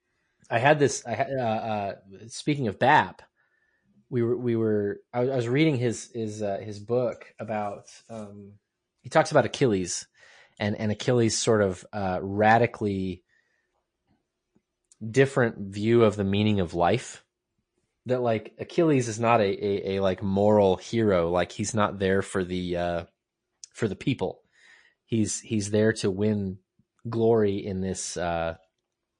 i had this i had, uh uh speaking of bap we were we were i was reading his his uh his book about um he talks about achilles and and achilles sort of uh radically different view of the meaning of life that like achilles is not a, a a like moral hero like he's not there for the uh for the people he's he's there to win glory in this uh